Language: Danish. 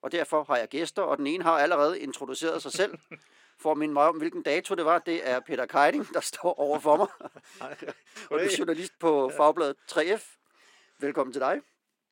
Og derfor har jeg gæster, og den ene har allerede introduceret sig selv for at minde mig om, hvilken dato det var. Det er Peter Keiding, der står over for mig. Og er journalist på Fagbladet 3F. Velkommen til dig.